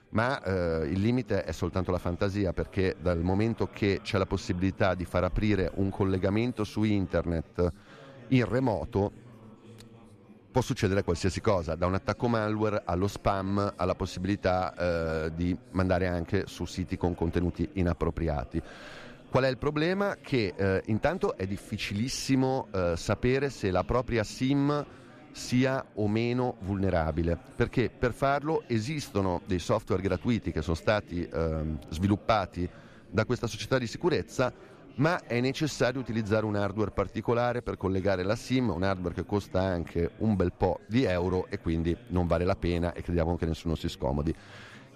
ma eh, il limite è soltanto la fantasia perché dal momento che c'è la possibilità di far aprire un collegamento su internet in remoto Può succedere qualsiasi cosa, da un attacco malware allo spam, alla possibilità eh, di mandare anche su siti con contenuti inappropriati. Qual è il problema? Che eh, intanto è difficilissimo eh, sapere se la propria SIM sia o meno vulnerabile, perché per farlo esistono dei software gratuiti che sono stati eh, sviluppati da questa società di sicurezza. Ma è necessario utilizzare un hardware particolare per collegare la SIM, un hardware che costa anche un bel po' di euro e quindi non vale la pena e crediamo che nessuno si scomodi.